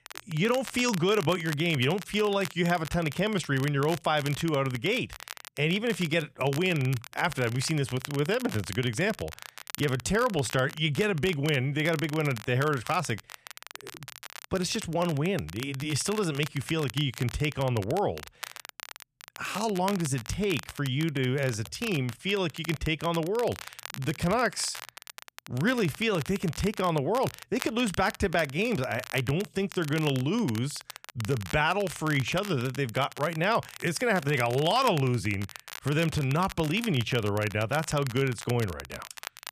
You don't feel good about your game. You don't feel like you have a ton of chemistry when you're o five and two out of the gate. And even if you get a win after that, we've seen this with with Edmonton. It's a good example. You have a terrible start. You get a big win. They got a big win at the Heritage Classic, but it's just one win. It, it still doesn't make you feel like you can take on the world. How long does it take for you to, as a team, feel like you can take on the world? The Canucks really feel like they can take on the world. They could lose back to back games. I, I don't think they're going to lose the battle for each other that they've got right now. It's going to have to take a lot of losing for them to not believe in each other right now. That's how good it's going right now.